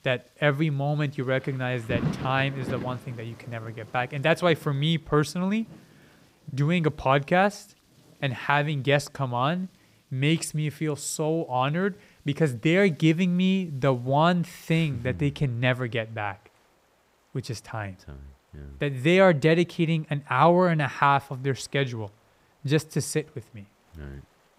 that every moment you recognize that time is the one thing that you can never get back. And that's why, for me personally, doing a podcast and having guests come on makes me feel so honored because they're giving me the one thing that they can never get back, which is time. time. Yeah. that they are dedicating an hour and a half of their schedule just to sit with me, right.